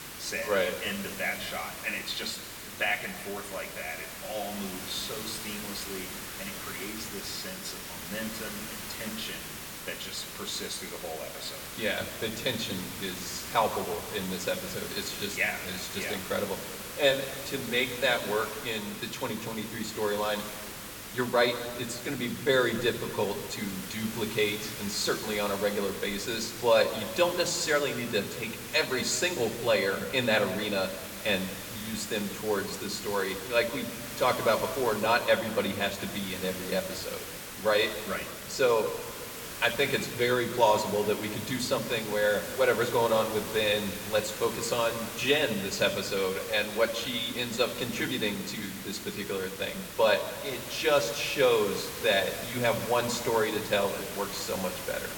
said right. at the end of that shot, and it's just back and forth like that. It all moves so seamlessly and it creates this sense of momentum and tension that just persists through the whole episode. Yeah. The tension is palpable in this episode. It's just yeah. it's just yeah. incredible. And to make that work in the twenty twenty three storyline, you're right, it's gonna be very difficult to duplicate and certainly on a regular basis, but you don't necessarily need to take every single player in that arena and use them towards the story. Like we talked about before, not everybody has to be in every episode, right? Right. So I think it's very plausible that we could do something where whatever's going on with Ben, let's focus on Jen this episode and what she ends up contributing to this particular thing. But it just shows that you have one story to tell, it works so much better.